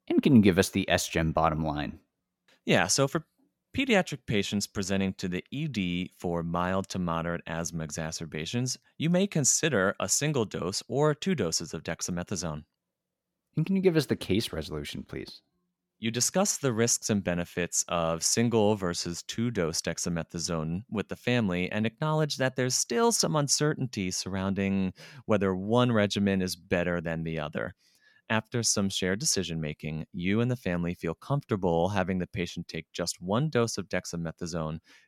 And can you give us the s bottom line? Yeah, so for Pediatric patients presenting to the ED for mild to moderate asthma exacerbations, you may consider a single dose or two doses of dexamethasone. And can you give us the case resolution, please? You discuss the risks and benefits of single versus two-dose dexamethasone with the family and acknowledge that there's still some uncertainty surrounding whether one regimen is better than the other. After some shared decision making, you and the family feel comfortable having the patient take just one dose of dexamethasone,